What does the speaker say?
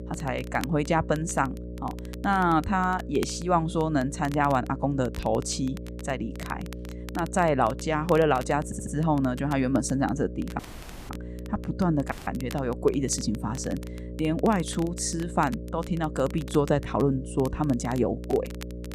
她才赶回家奔丧。好、哦，那她也希望说能参加完阿公的头七再离开。那在老家回了老家之后呢，就她原本生长这个地方。他不断地感觉到有诡异的事情发生，连外出吃饭都听到隔壁桌在讨论说他们家有鬼